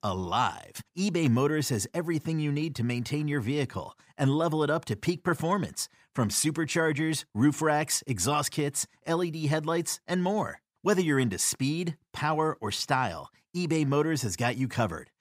alive. eBay Motors has everything you need to maintain your vehicle and level it up to peak performance from superchargers, roof racks, exhaust kits, LED headlights, and more. Whether you're into speed, power, or style, eBay Motors has got you covered.